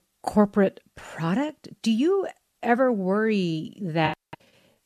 corporate product. Do you ever worry that?